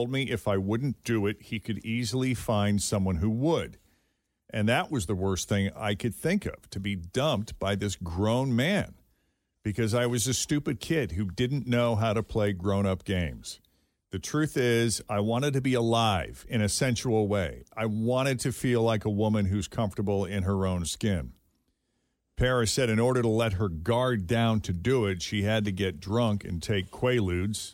me if i wouldn't do it he could easily find someone who would and that was the worst thing i could think of to be dumped by this grown man because i was a stupid kid who didn't know how to play grown-up games the truth is i wanted to be alive in a sensual way i wanted to feel like a woman who's comfortable in her own skin. Paris said in order to let her guard down to do it, she had to get drunk and take quaaludes,